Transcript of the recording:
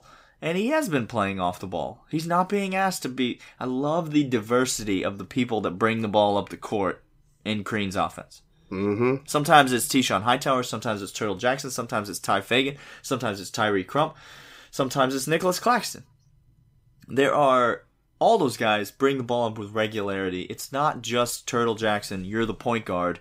And he has been playing off the ball. He's not being asked to be. I love the diversity of the people that bring the ball up the court in Crean's offense. Mm-hmm. Sometimes it's Sean Hightower. Sometimes it's Turtle Jackson. Sometimes it's Ty Fagan. Sometimes it's Tyree Crump. Sometimes it's Nicholas Claxton. There are all those guys bring the ball up with regularity. It's not just Turtle Jackson. You're the point guard.